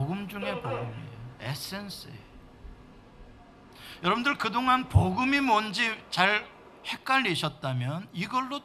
중의 복음이에요. 에센스예요. 여러분들 그동안 복음이 뭔지 잘 헷갈리셨다면 이걸로